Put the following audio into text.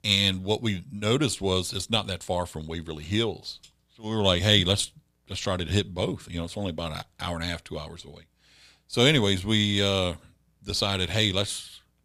and what we noticed was it's not that far from waverly hills so we were like hey let's let's try to hit both you know it's only about an hour and a half two hours away so anyways we uh decided hey let's